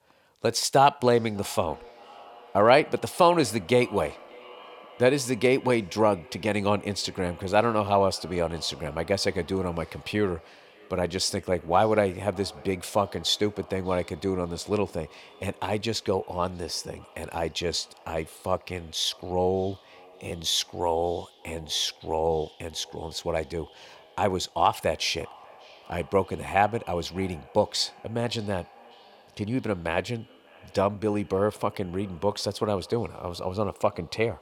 Let's stop blaming the phone. All right, but the phone is the gateway. That is the gateway drug to getting on Instagram because I don't know how else to be on Instagram. I guess I could do it on my computer, but I just think like why would I have this big fucking stupid thing when I could do it on this little thing and I just go on this thing and I just I fucking scroll and scroll and scroll and scroll. That's what I do. I was off that shit. I had broken the habit. I was reading books. Imagine that. Can you even imagine dumb Billy Burr fucking reading books? That's what I was doing. I was, I was on a fucking tear.